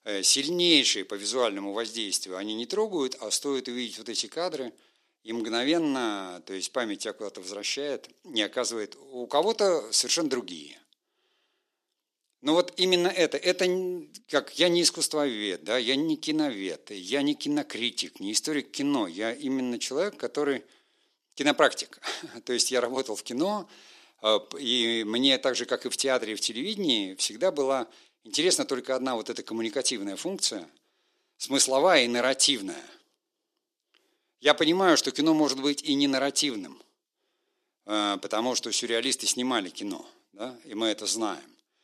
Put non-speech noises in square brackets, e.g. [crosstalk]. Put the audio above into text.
сильнейшие по визуальному воздействию, они не трогают, а стоит увидеть вот эти кадры, и мгновенно, то есть память тебя куда-то возвращает, не оказывает у кого-то совершенно другие. Но вот именно это, это как, я не искусствовед, да, я не киновед, я не кинокритик, не историк кино, я именно человек, который кинопрактик, [laughs] то есть я работал в кино, и мне так же, как и в театре, и в телевидении, всегда была интересна только одна вот эта коммуникативная функция, смысловая и нарративная, я понимаю, что кино может быть и не нарративным, потому что сюрреалисты снимали кино, да, и мы это знаем.